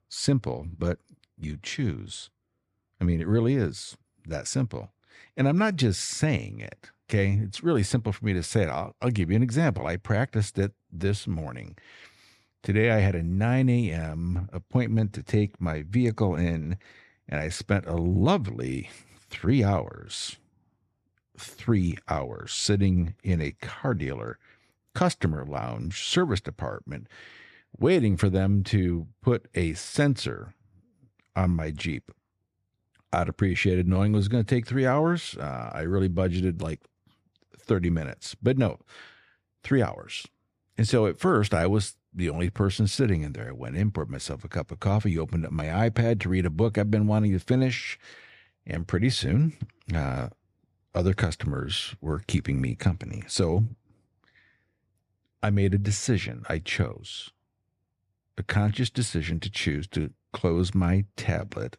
simple, but you choose. I mean, it really is that simple. And I'm not just saying it. Okay. It's really simple for me to say it. I'll, I'll give you an example. I practiced it this morning. Today I had a 9 a.m. appointment to take my vehicle in and I spent a lovely, Three hours, three hours sitting in a car dealer, customer lounge, service department, waiting for them to put a sensor on my Jeep. I'd appreciated knowing it was going to take three hours. Uh, I really budgeted like 30 minutes, but no, three hours. And so at first, I was the only person sitting in there. I went in, poured myself a cup of coffee, opened up my iPad to read a book I've been wanting to finish. And pretty soon, uh, other customers were keeping me company. So I made a decision. I chose a conscious decision to choose to close my tablet